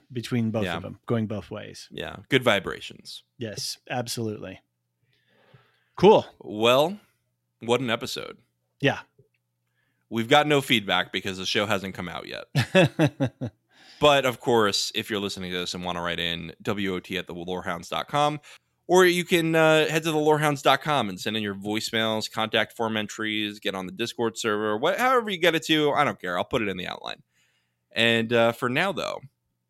between both yeah. of them going both ways. Yeah. Good vibrations. Yes. Absolutely. Cool. Well, what an episode. Yeah. We've got no feedback because the show hasn't come out yet. but of course, if you're listening to this and want to write in, WOT at the lorehounds.com or you can uh, head to the and send in your voicemails contact form entries get on the discord server whatever you get it to i don't care i'll put it in the outline and uh, for now though